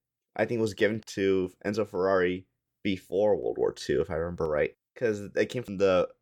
I think was given to Enzo Ferrari before World War II, if I remember right. Because it came from the